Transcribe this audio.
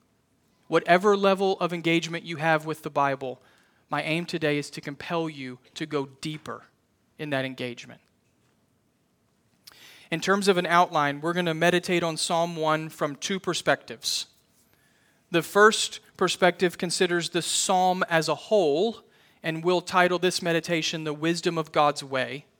Whatever level of engagement you have with the Bible, my aim today is to compel you to go deeper in that engagement. In terms of an outline, we're going to meditate on Psalm 1 from two perspectives. The first perspective considers the Psalm as a whole, and we'll title this meditation The Wisdom of God's Way.